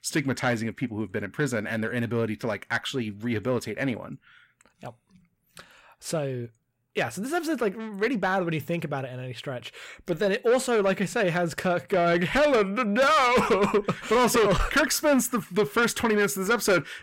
stigmatizing of people who have been in prison and their inability to, like, actually rehabilitate anyone. Yep. So... Yeah, so this episode's like really bad when you think about it in any stretch. But then it also, like I say, has Kirk going, Helen no. but also, Kirk spends the, the first 20 minutes of this episode